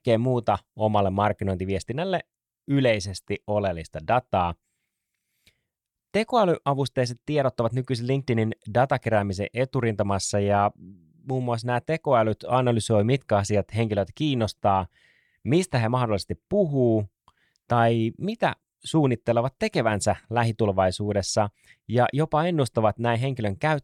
muuta omalle markkinointiviestinnälle yleisesti oleellista dataa. Tekoälyavusteiset tiedot ovat nykyisin LinkedInin datakeräämisen eturintamassa ja muun muassa nämä tekoälyt analysoivat, mitkä asiat henkilöitä kiinnostaa, mistä he mahdollisesti puhuu tai mitä suunnittelevat tekevänsä lähitulvaisuudessa ja jopa ennustavat näin henkilön